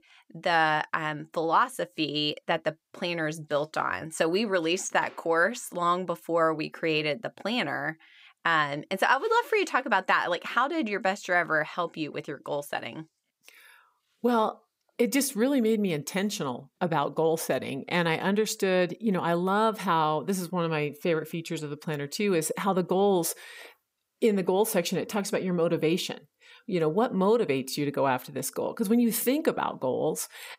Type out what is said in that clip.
the um, philosophy that the planner is built on. So, we released that course long before we created the planner. Um, and so, I would love for you to talk about that. Like, how did your best year ever help you with your goal setting? Well, it just really made me intentional about goal setting. And I understood, you know, I love how this is one of my favorite features of the planner, too, is how the goals in the goal section, it talks about your motivation you know what motivates you to go after this goal because when you think about goals